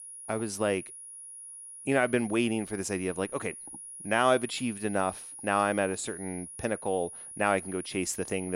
I was like, you know, I've been waiting for this idea of like, okay, now I've achieved enough. Now I'm at a certain pinnacle. Now I can go chase the thing